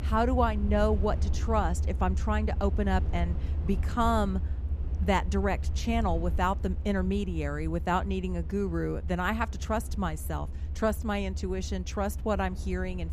How do I know what to trust if I'm trying to open up and become that direct channel without the intermediary, without needing a guru, then I have to trust myself, trust my intuition, trust what I'm hearing and